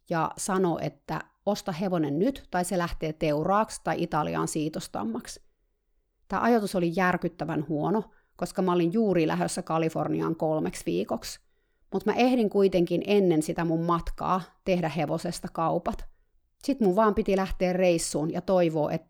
ja sanoi, että Osta hevonen nyt, tai se lähtee teuraaksi tai Italiaan siitostammaksi. Tämä ajatus oli järkyttävän huono, koska mä olin juuri lähdössä Kaliforniaan kolmeksi viikoksi. Mutta mä ehdin kuitenkin ennen sitä mun matkaa tehdä hevosesta kaupat. Sitten mun vaan piti lähteä reissuun ja toivoa,